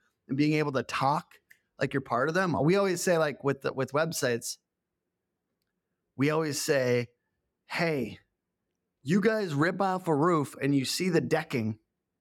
and being able to talk like you're part of them. We always say, like with the with websites, we always say, Hey, you guys rip off a roof and you see the decking